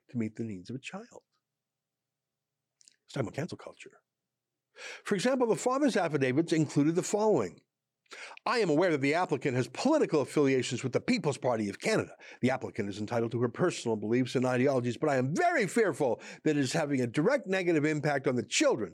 to meet the needs of a child. Let's talk about cancel culture. For example, the father's affidavits included the following. I am aware that the applicant has political affiliations with the People's Party of Canada. The applicant is entitled to her personal beliefs and ideologies, but I am very fearful that it is having a direct negative impact on the